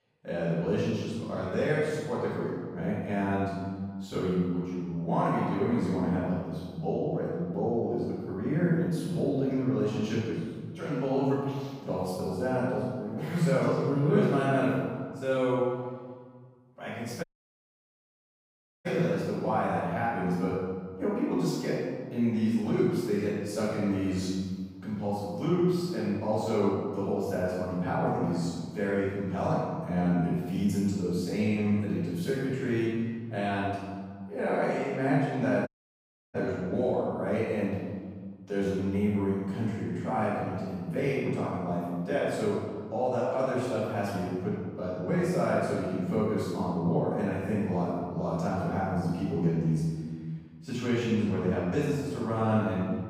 uh, the relationships are there to support the career, right? And so you what you want to be doing is you want to have like this bowl right the bowl is the career and it's holding the relationship because if you turn the bowl over it all spills down it doesn't really work so there's really my metaphor so i could speculate as to why that happens but you know people just get in these loops they get stuck in these compulsive loops and also the whole status money power thing is very compelling and it feeds into those same addictive circuitry and you know, imagine that there's war, right? And there's a neighboring country or tribe coming to invade. We're talking life and death. So all that other stuff has to be put by the wayside so you can focus on the war. And I think a lot a lot of times what happens is people get in these situations where they have businesses to run and